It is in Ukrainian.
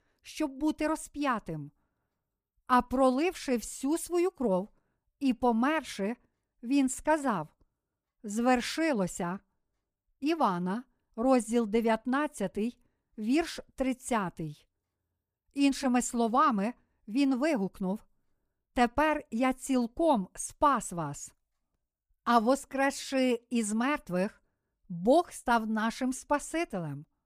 щоб бути розп'ятим. А проливши всю свою кров і померши, він сказав: Звершилося Івана, розділ 19, вірш 30 Іншими словами. Він вигукнув, тепер я цілком спас вас. А воскресши із мертвих, Бог став нашим Спасителем.